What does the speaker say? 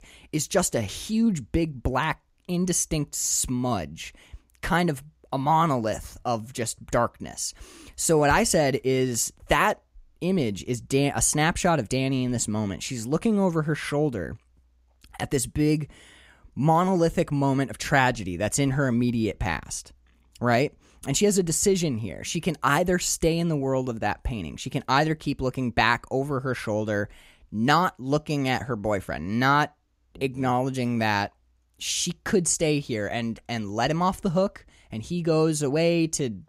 is just a huge big black indistinct smudge, kind of a monolith of just darkness. So what I said is that image is Dan- a snapshot of Danny in this moment. She's looking over her shoulder at this big monolithic moment of tragedy that's in her immediate past, right? And she has a decision here. She can either stay in the world of that painting. She can either keep looking back over her shoulder, not looking at her boyfriend, not acknowledging that she could stay here and and let him off the hook and he goes away to